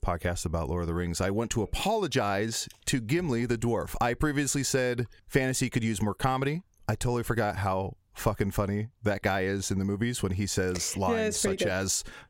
podcast about lord of the rings i want to apologize to gimli the dwarf i previously said fantasy could use more comedy i totally forgot how fucking funny that guy is in the movies when he says lines yeah, such as